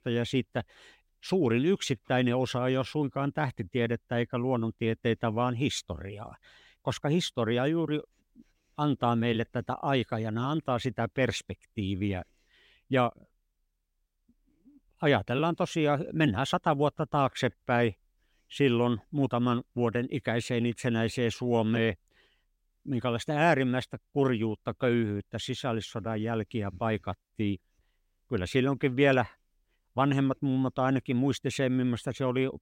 ja siitä suurin yksittäinen osa ei ole suinkaan tähtitiedettä eikä luonnontieteitä vaan historiaa. Koska historia juuri antaa meille tätä aikajana, antaa sitä perspektiiviä ja ajatellaan tosiaan, mennään sata vuotta taaksepäin silloin muutaman vuoden ikäiseen itsenäiseen Suomeen minkälaista äärimmäistä kurjuutta, köyhyyttä sisällissodan jälkiä paikattiin. Kyllä silloinkin vielä vanhemmat muun muuta, ainakin muisti se oli,